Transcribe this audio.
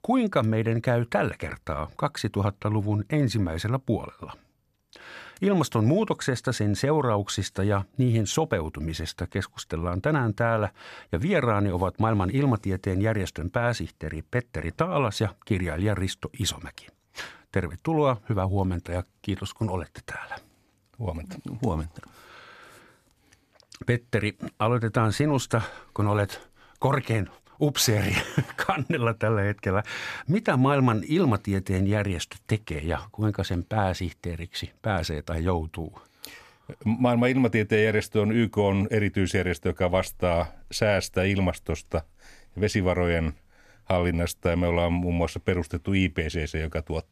Kuinka meidän käy tällä kertaa 2000-luvun ensimmäisellä puolella? Ilmastonmuutoksesta, sen seurauksista ja niihin sopeutumisesta keskustellaan tänään täällä. Ja vieraani ovat maailman ilmatieteen järjestön pääsihteeri Petteri Taalas ja kirjailija Risto Isomäki. Tervetuloa, hyvää huomenta ja kiitos kun olette täällä. Huomenta. Huomenta. Petteri, aloitetaan sinusta, kun olet korkein Upseri kannella tällä hetkellä. Mitä maailman ilmatieteen järjestö tekee ja kuinka sen pääsihteeriksi pääsee tai joutuu? Maailman ilmatieteen järjestö on YK on erityisjärjestö, joka vastaa säästä, ilmastosta ja vesivarojen hallinnasta. ja Me ollaan muun muassa perustettu IPCC, joka